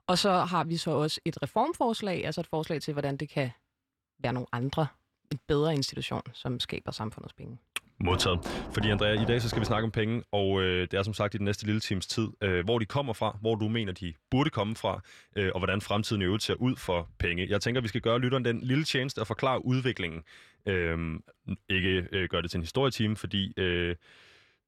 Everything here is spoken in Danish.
Og så har vi så også et reformforslag, altså et forslag til, hvordan det kan være nogle andre, en bedre institution, som skaber samfundets penge. Modtaget. Fordi, Andrea, i dag så skal vi snakke om penge, og øh, det er som sagt i den næste lille times tid, øh, hvor de kommer fra, hvor du mener, de burde komme fra, øh, og hvordan fremtiden i øvrigt ser ud for penge. Jeg tænker, vi skal gøre lytteren den lille tjeneste at forklare udviklingen. Øh, ikke øh, gøre det til en historieteam, fordi... Øh,